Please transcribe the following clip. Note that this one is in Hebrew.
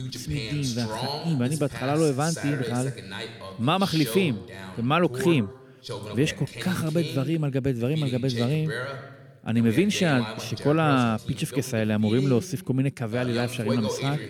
צמידים והחיים, ואני בהתחלה לא הבנתי בכלל מה מחליפים ומה לוקחים. ויש כל כך הרבה דברים על גבי דברים על גבי דברים. אני מבין שה, שכל הפיצ'פקס האלה אמורים להוסיף כל מיני קווי עלילה אפשריים למשחק.